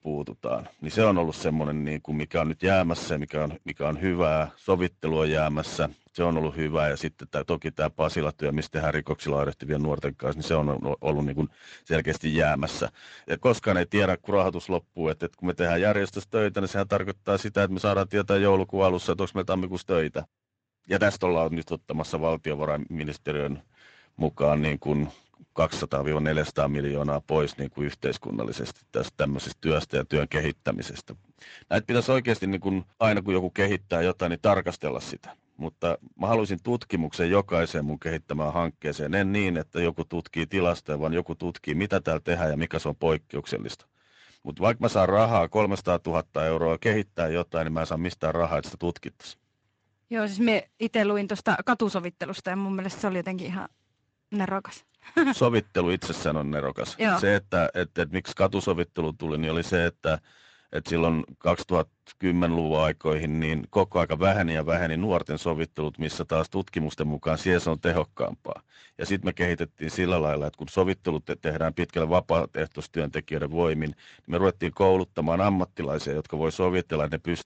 puututaan. Niin se on ollut semmoinen, niinku, mikä on nyt jäämässä ja mikä on, mikä on hyvää. sovittelua on jäämässä se on ollut hyvä. Ja sitten tämä, toki tämä Pasilatyö, mistä tehdään rikoksilla nuorten kanssa, niin se on ollut niin kuin selkeästi jäämässä. Ja koskaan ei tiedä, kun rahoitus loppuu, että, että kun me tehdään järjestöstä töitä, niin sehän tarkoittaa sitä, että me saadaan tietää joulukuun alussa, että onko meillä tammikuussa töitä. Ja tästä ollaan nyt ottamassa valtiovarainministeriön mukaan niin kuin 200-400 miljoonaa pois niin kuin yhteiskunnallisesti tästä tämmöisestä työstä ja työn kehittämisestä. Näitä pitäisi oikeasti niin kuin aina, kun joku kehittää jotain, niin tarkastella sitä. Mutta mä haluaisin tutkimuksen jokaiseen mun kehittämään hankkeeseen. En niin, että joku tutkii tilastoja, vaan joku tutkii, mitä täällä tehdään ja mikä se on poikkeuksellista. Mutta vaikka mä saan rahaa, 300 000 euroa kehittää jotain, niin mä en saa mistään rahaa, että sitä tutkittaisiin. Joo, siis me itse luin tuosta katusovittelusta ja mun mielestä se oli jotenkin ihan nerokas. Sovittelu itsessään on nerokas. Joo. Se, että, että, että, että miksi katusovittelu tuli, niin oli se, että, että silloin 2000... 10 aikoihin, niin koko aika väheni ja väheni nuorten sovittelut, missä taas tutkimusten mukaan se on tehokkaampaa. Ja sitten me kehitettiin sillä lailla, että kun sovittelut tehdään pitkälle vapaaehtoistyöntekijöiden voimin, niin me ruvettiin kouluttamaan ammattilaisia, jotka voi sovitella, että ne